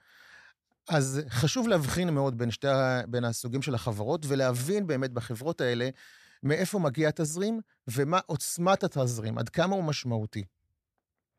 אז חשוב להבחין מאוד בין שתי בין הסוגים של החברות, ולהבין באמת בחברות האלה, מאיפה מגיע התזרים, ומה עוצמת התזרים, עד כמה הוא משמעותי.